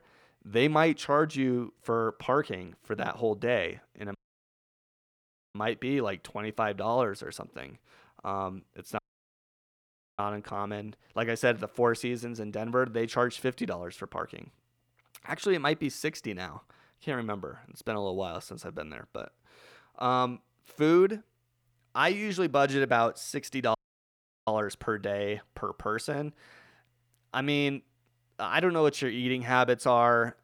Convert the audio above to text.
they might charge you for parking for that whole day, and it might be like twenty five dollars or something. Um, it's not uncommon. Like I said, the Four Seasons in Denver they charge fifty dollars for parking. Actually, it might be sixty now. I Can't remember. It's been a little while since I've been there, but. Um, food, I usually budget about $60 per day per person. I mean, I don't know what your eating habits are,